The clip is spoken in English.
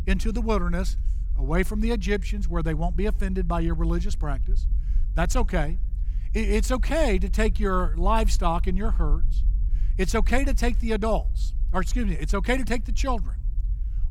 into the wilderness away from the Egyptians where they won't be offended by your religious practice. That's okay. It's okay to take your livestock and your herds. It's okay to take the adults. Or excuse me, it's okay to take the children.